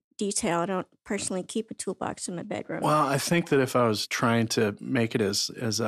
detail. I don't personally keep a toolbox in my bedroom. Well, my bedroom. I think that if I was trying to make it as as